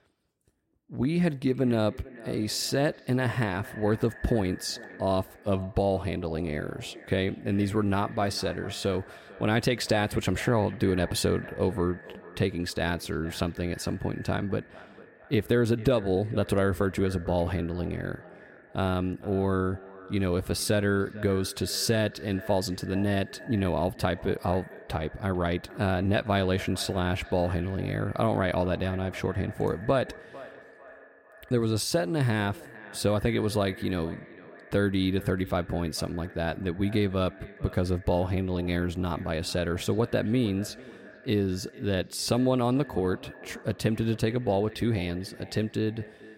we had given up a set and a half worth of points off of ball handling errors okay and these were not by setters so when i take stats which i'm sure i'll do an episode over taking stats or something at some point in time but if there is a double that's what i refer to as a ball handling error um, or you know if a setter goes to set and falls into the net you know i'll type it i'll type i write uh, net violation slash ball handling error i don't write all that down i have shorthand for it but there was a set and a half, so I think it was like, you know, 30 to 35 points, something like that, that we gave up because of ball handling errors, not by a setter. So, what that means is that someone on the court tr- attempted to take a ball with two hands, attempted